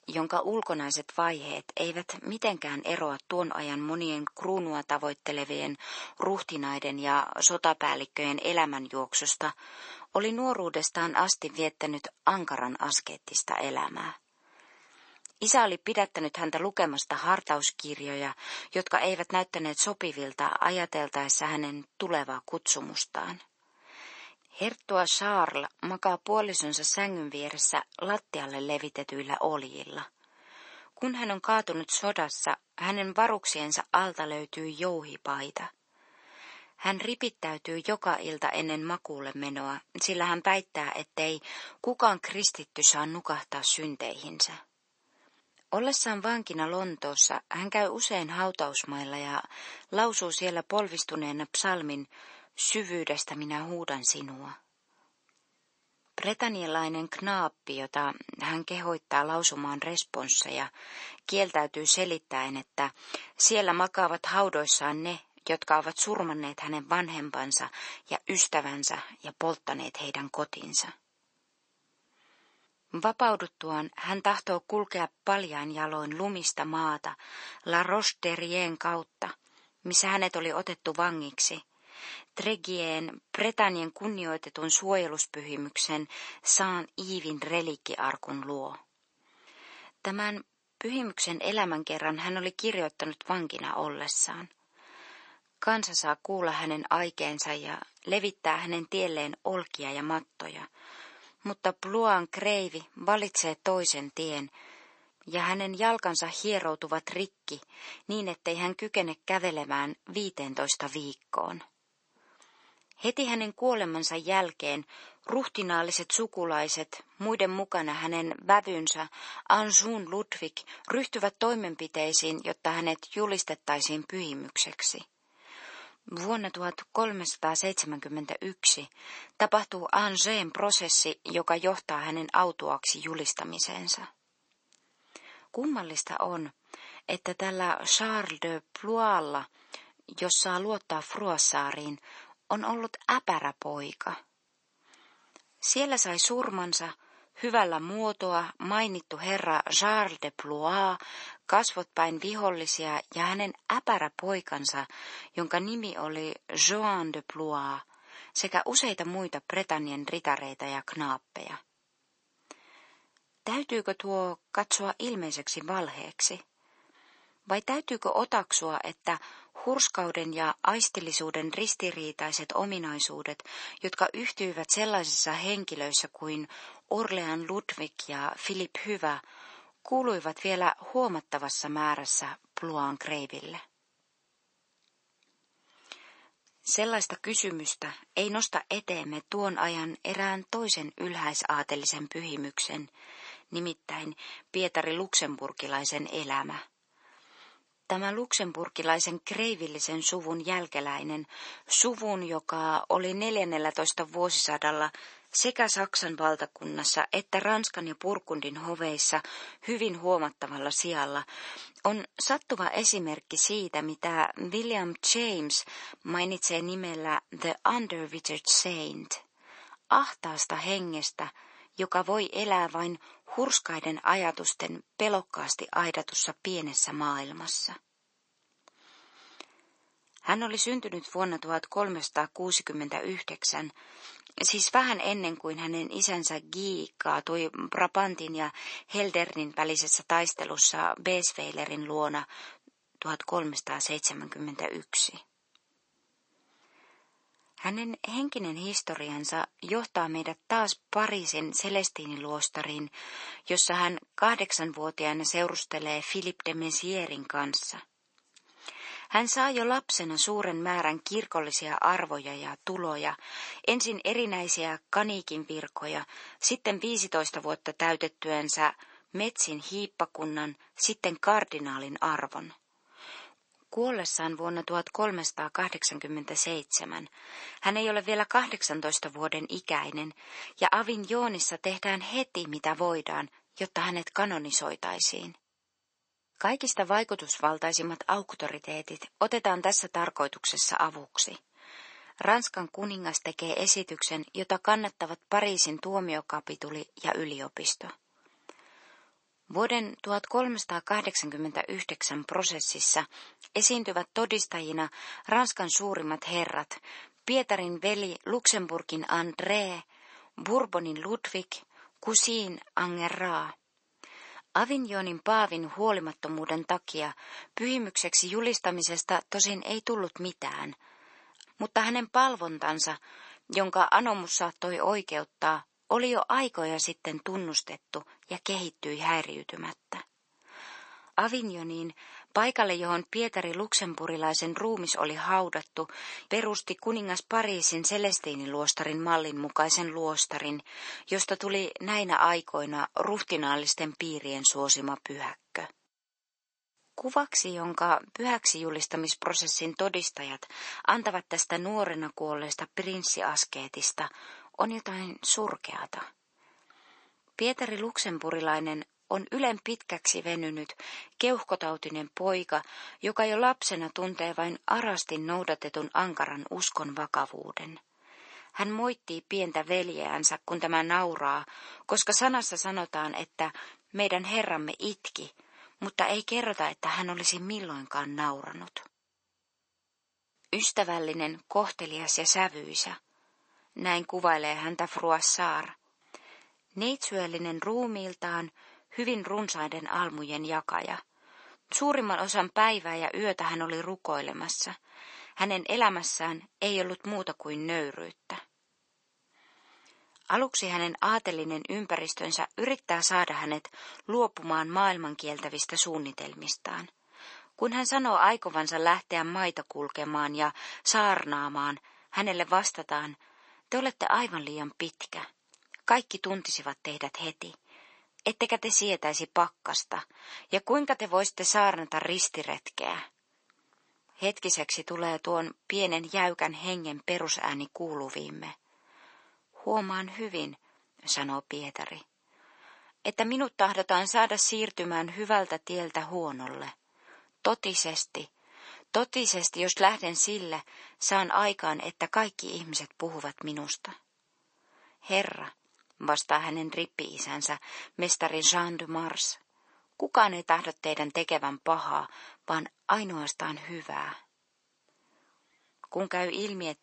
jonka ulkonaiset vaiheet eivät mitenkään eroa tuon ajan monien kruunua tavoittelevien ruhtinaiden ja sotapäällikköjen elämänjuoksusta, oli nuoruudestaan asti viettänyt ankaran askeettista elämää. Isä oli pidättänyt häntä lukemasta hartauskirjoja, jotka eivät näyttäneet sopivilta ajateltaessa hänen tulevaa kutsumustaan. Hertua Saarla makaa puolisonsa sängyn vieressä lattialle levitetyillä oliilla. Kun hän on kaatunut sodassa, hänen varuksiensa alta löytyy jouhipaita. Hän ripittäytyy joka ilta ennen makuulle menoa, sillä hän väittää, ettei kukaan kristitty saa nukahtaa synteihinsä. Ollessaan vankina Lontoossa, hän käy usein hautausmailla ja lausuu siellä polvistuneena psalmin, syvyydestä minä huudan sinua. Bretanialainen knaappi, jota hän kehoittaa lausumaan responsseja, kieltäytyy selittäen, että siellä makaavat haudoissaan ne, jotka ovat surmanneet hänen vanhempansa ja ystävänsä ja polttaneet heidän kotinsa. Vapauduttuaan hän tahtoo kulkea paljain jaloin lumista maata La Rosterien kautta, missä hänet oli otettu vangiksi – Regien Bretanien kunnioitetun suojeluspyhimyksen saan Iivin relikkiarkun luo. Tämän pyhimyksen elämänkerran hän oli kirjoittanut vankina ollessaan. Kansa saa kuulla hänen aikeensa ja levittää hänen tielleen olkia ja mattoja. Mutta Bluan kreivi valitsee toisen tien ja hänen jalkansa hieroutuvat rikki niin, ettei hän kykene kävelemään 15 viikkoon. Heti hänen kuolemansa jälkeen ruhtinaalliset sukulaiset, muiden mukana hänen vävynsä Anjou Ludwig, ryhtyvät toimenpiteisiin, jotta hänet julistettaisiin pyhimykseksi. Vuonna 1371 tapahtuu Anjouin prosessi, joka johtaa hänen autoaksi julistamiseensa. Kummallista on, että tällä Charles de Ploilla, jossa saa luottaa Froessaariin, on ollut äpärä poika. Siellä sai surmansa hyvällä muotoa mainittu herra Charles de Blois kasvot päin vihollisia ja hänen äpärä poikansa, jonka nimi oli Jean de Blois, sekä useita muita Bretanien ritareita ja knaappeja. Täytyykö tuo katsoa ilmeiseksi valheeksi? Vai täytyykö otaksua, että hurskauden ja aistillisuuden ristiriitaiset ominaisuudet, jotka yhtyivät sellaisissa henkilöissä kuin Orlean Ludwig ja Philip Hyvä, kuuluivat vielä huomattavassa määrässä Bluan Greiville. Sellaista kysymystä ei nosta eteemme tuon ajan erään toisen ylhäisaatelisen pyhimyksen, nimittäin Pietari Luxemburgilaisen elämä tämä luksemburgilaisen kreivillisen suvun jälkeläinen, suvun, joka oli 14. vuosisadalla sekä Saksan valtakunnassa että Ranskan ja Purkundin hoveissa hyvin huomattavalla sijalla, on sattuva esimerkki siitä, mitä William James mainitsee nimellä The Underwitted Saint, ahtaasta hengestä, joka voi elää vain hurskaiden ajatusten pelokkaasti aidatussa pienessä maailmassa. Hän oli syntynyt vuonna 1369, siis vähän ennen kuin hänen isänsä Giikkaa toi Brabantin ja Heldernin välisessä taistelussa Bäsweilerin luona 1371. Hänen henkinen historiansa johtaa meidät taas Pariisin luostarin, jossa hän kahdeksanvuotiaana seurustelee Philippe de Messierin kanssa. Hän saa jo lapsena suuren määrän kirkollisia arvoja ja tuloja, ensin erinäisiä kaniikin virkoja, sitten 15 vuotta täytettyänsä metsin hiippakunnan, sitten kardinaalin arvon. Kuollessaan vuonna 1387 hän ei ole vielä 18 vuoden ikäinen ja avin joonissa tehdään heti mitä voidaan, jotta hänet kanonisoitaisiin. Kaikista vaikutusvaltaisimmat auktoriteetit otetaan tässä tarkoituksessa avuksi. Ranskan kuningas tekee esityksen, jota kannattavat Pariisin tuomiokapituli ja yliopisto. Vuoden 1389 prosessissa esiintyvät todistajina Ranskan suurimmat herrat Pietarin veli Luxemburgin André, Bourbonin Ludwig, Cousin Angeraa. Avignonin paavin huolimattomuuden takia pyhimykseksi julistamisesta tosin ei tullut mitään, mutta hänen palvontansa, jonka anomus saattoi oikeuttaa, oli jo aikoja sitten tunnustettu ja kehittyi häiriytymättä. Avignonin, paikalle johon Pietari Luxemburilaisen ruumis oli haudattu, perusti kuningas Pariisin Celestiniluostarin mallin mukaisen luostarin, josta tuli näinä aikoina ruhtinaallisten piirien suosima pyhäkkö. Kuvaksi, jonka pyhäksi julistamisprosessin todistajat antavat tästä nuorena kuolleesta prinssiaskeetista, on jotain surkeata. Pietari Luksemburilainen on ylen pitkäksi venynyt, keuhkotautinen poika, joka jo lapsena tuntee vain arasti noudatetun ankaran uskon vakavuuden. Hän moittii pientä veljeänsä, kun tämä nauraa, koska sanassa sanotaan, että meidän herramme itki, mutta ei kerrota, että hän olisi milloinkaan nauranut. Ystävällinen, kohtelias ja sävyisä. Näin kuvailee häntä Frua Saar. Neitsyöllinen ruumiiltaan hyvin runsaiden almujen jakaja. Suurimman osan päivää ja yötä hän oli rukoilemassa. Hänen elämässään ei ollut muuta kuin nöyryyttä. Aluksi hänen aatelinen ympäristönsä yrittää saada hänet luopumaan maailmankieltävistä suunnitelmistaan. Kun hän sanoo aikovansa lähteä maita kulkemaan ja saarnaamaan, hänelle vastataan, te olette aivan liian pitkä. Kaikki tuntisivat teidät heti. Ettekä te sietäisi pakkasta. Ja kuinka te voisitte saarnata ristiretkeä? Hetkiseksi tulee tuon pienen jäykän hengen perusääni kuuluviimme. Huomaan hyvin, sanoo Pietari, että minut tahdotaan saada siirtymään hyvältä tieltä huonolle. Totisesti totisesti jos lähden sille, saan aikaan, että kaikki ihmiset puhuvat minusta. Herra, vastaa hänen rippiisänsä, mestari Jean de Mars, kukaan ei tahdo teidän tekevän pahaa, vaan ainoastaan hyvää. Kun käy ilmi,